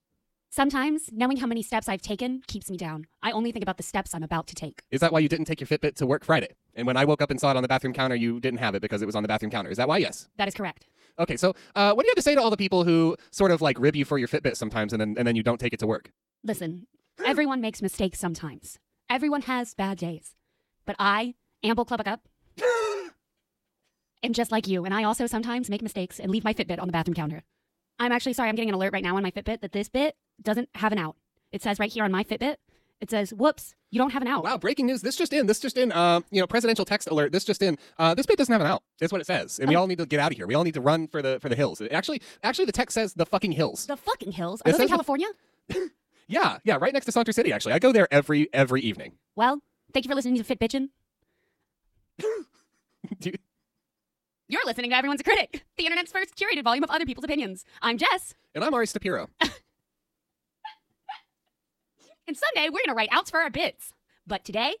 Sometimes knowing how many steps I've taken keeps me down. I only think about the steps I'm about to take. Is that why you didn't take your Fitbit to work Friday? And when I woke up and saw it on the bathroom counter, you didn't have it because it was on the bathroom counter. Is that why? Yes. That is correct. Okay, so uh, what do you have to say to all the people who sort of like rib you for your Fitbit sometimes and then and then you don't take it to work? Listen. everyone makes mistakes sometimes. Everyone has bad days. But I amble clubbuck up. I am just like you. And I also sometimes make mistakes and leave my Fitbit on the bathroom counter. I'm actually sorry. I'm getting an alert right now on my Fitbit that this bit doesn't have an out. It says right here on my Fitbit, it says, whoops, you don't have an out. Wow, breaking news. This just in, this just in, uh, you know, presidential text alert. This just in. uh, This bit doesn't have an out. That's what it says. And um, we all need to get out of here. We all need to run for the for the hills. Actually, actually the text says the fucking hills. The fucking hills. Are it those in California? The... yeah. Yeah, right next to Saunter City actually. I go there every every evening. Well, thank you for listening to Fit Bitchin. Do you... You're listening to everyone's a critic. The internet's first curated volume of other people's opinions. I'm Jess. And I'm Ari Stapiro. and Sunday we're gonna write outs for our bits, but today